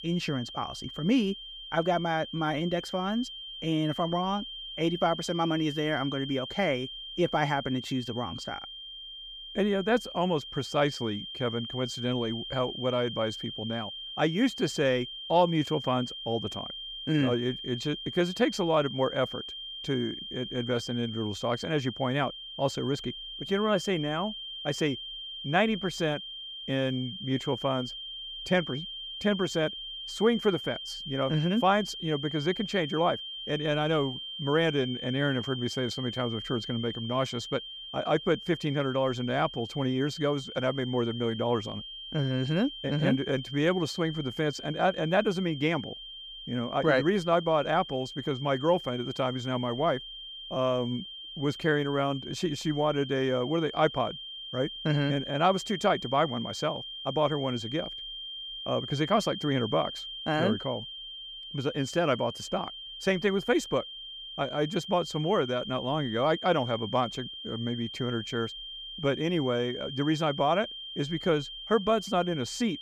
insurance policy? For me i've got my, my index funds and if i'm wrong 85% of my money is there i'm going to be okay if i happen to choose the wrong stock and you know that's almost precisely kevin coincidentally how, what i advise people now i used to say all mutual funds all the time mm-hmm. uh, it, it just, because it takes a lot of more effort to invest in individual stocks and as you point out also risky but you know what i say now i say 90% in mutual funds 10%, 10% Swing for the fence, you know. Mm-hmm. Finds, you know, because it can change your life. And, and I know Miranda and, and Aaron have heard me say this so many times. I'm sure it's going to make them nauseous, but I, I put fifteen hundred dollars into Apple twenty years ago, and I've made more than a million dollars on it. Mm-hmm. And, mm-hmm. And, and to be able to swing for the fence, and, and that doesn't mean gamble. You know, right. I, the reason I bought apples because my girlfriend at the time who's now my wife um, was carrying around. She, she wanted a uh, what are they iPod, right? Mm-hmm. And, and I was too tight to buy one myself. I bought her one as a gift. Uh, because it costs like three hundred bucks, uh-huh. if I recall. But instead, I bought the stock. Same thing with Facebook. I, I just bought some more of that not long ago. I, I don't have a bunch of uh, maybe two hundred shares, but anyway, uh, the reason I bought it is because her butt's not in a seat